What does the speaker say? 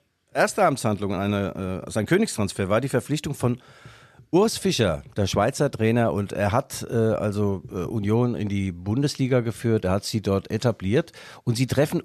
Erste Amtshandlung, eine, äh, sein Königstransfer war die Verpflichtung von Urs Fischer, der Schweizer Trainer, und er hat äh, also äh, Union in die Bundesliga geführt, er hat sie dort etabliert und sie treffen